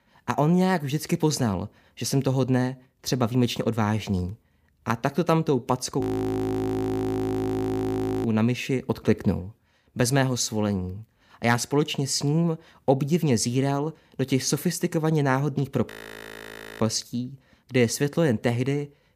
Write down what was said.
A on nějak vždycky poznal, že jsem toho dne třeba výjimečně odvážný. A tak to tam tou packou na myši odkliknul. Bez mého svolení. A já společně s ním obdivně zíral do těch sofistikovaně náhodných propastí, kde je světlo jen tehdy,